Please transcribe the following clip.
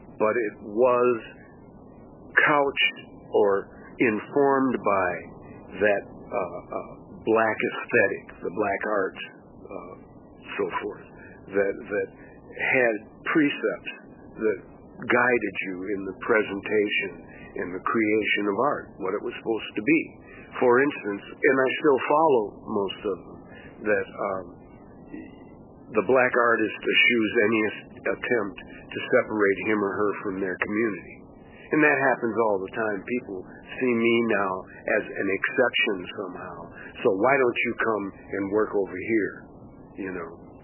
but it was couched or informed by that uh, uh, black aesthetic, the black arts, uh, so forth, that, that had precepts that guided you in the presentation and the creation of art, what it was supposed to be for instance, and i still follow most of them, that um, the black artist eschews any a- attempt to separate him or her from their community. and that happens all the time. people see me now as an exception somehow. so why don't you come and work over here, you know?